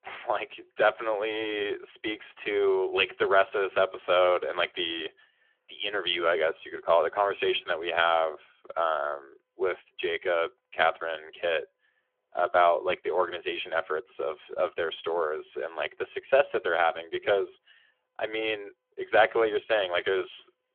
like definitely speaks to like the rest of this episode and like the the interview, I guess you could call it, the conversation that we have um, with Jacob, Catherine, Kit about like the organization efforts of of their stores and like the success that they're having. Because, I mean, exactly what you're saying, like there's